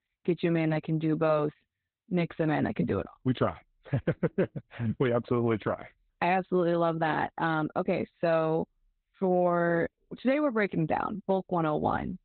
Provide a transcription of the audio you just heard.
get you a man that can do both, Nick's the man that can do it all. We try. we absolutely try. I absolutely love that um okay so for today we're breaking down bulk 101